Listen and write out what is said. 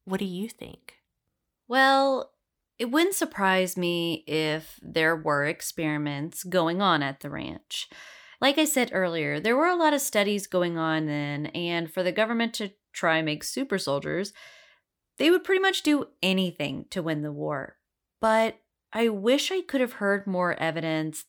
What do you think? Well, it wouldn't surprise me if there were experiments going on at the ranch. Like I said earlier, there were a lot of studies going on then, and for the government to Try and make super soldiers, they would pretty much do anything to win the war. But I wish I could have heard more evidence